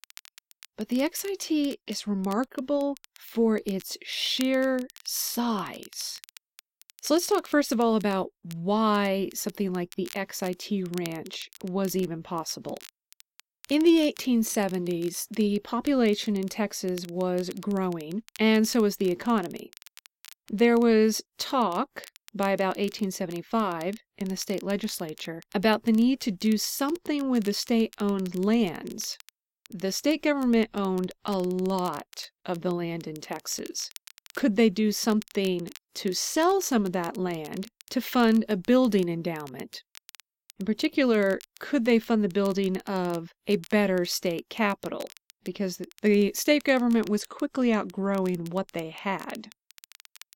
But the XIT is remarkable. For its sheer size. So let's talk first of all about why something like the XIT Ranch was even possible. In the 1870s, the population in Texas was growing, and so was the economy. There was talk by about 1875 in the state legislature about the need to do something with the state owned lands the state government owned a lot of the land in texas could they do something to sell some of that land to fund a building endowment in particular could they fund the building of a better state capital because the state government was quickly outgrowing what they had